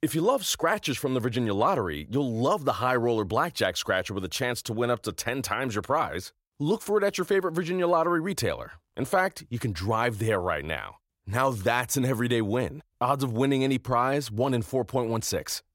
If you love scratches from the Virginia Lottery, you'll love the high roller blackjack scratcher with a chance to win up to 10 times your prize. Look for it at your favorite Virginia Lottery retailer. In fact, you can drive there right now. Now that's an everyday win. Odds of winning any prize 1 in 4.16.